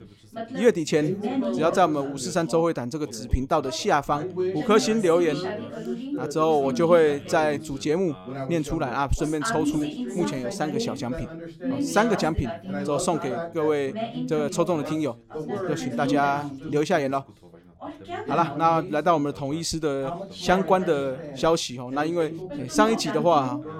，一月底前只要在我们五四三周会谈这个子频道的下方五颗星留言，那之后我就会在主节目念出来啊，顺便抽出目前有三个小奖品。哦，三个奖品就送给各位这个抽中的听友哦，就请大家留一下言咯。好了，那来到我们的统一师的相关的消息哦，那因为诶上一集的话